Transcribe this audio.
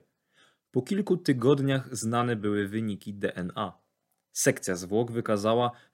Po kilku tygodniach znane były wyniki DNA. Sekcja zwłok wykazała,